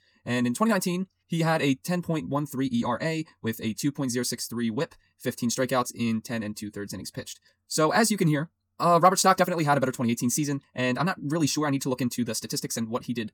and in 2019 he had a 10.13 era with a 2.063 whip 15 strikeouts in 10 and 2 thirds innings pitched so as you can hear uh, robert stock definitely had a better 2018 season and i'm not really sure i need to look into the statistics and what he did